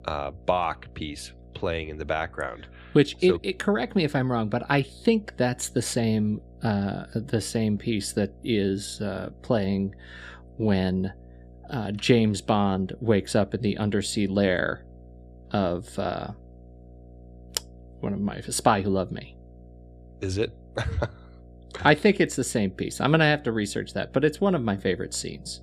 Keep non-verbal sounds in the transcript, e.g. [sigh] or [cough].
uh, bach piece playing in the background which so, it, it correct me if i'm wrong but i think that's the same uh the same piece that is uh playing when uh james bond wakes up in the undersea lair of uh one of my spy who loved me is it [laughs] i think it's the same piece i'm gonna have to research that but it's one of my favorite scenes